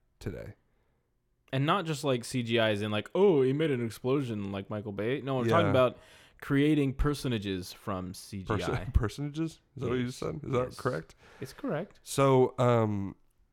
today. And not just like is in like, oh, he made an explosion like Michael Bay. No, we're yeah. talking about creating personages from CGI. Person- personages? Is yeah. that what you said? Is yes. that correct? It's correct. So, um